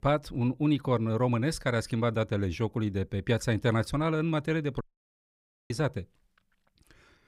un unicorn românesc care a schimbat datele jocului de pe piața internațională în materie de procese automatizate.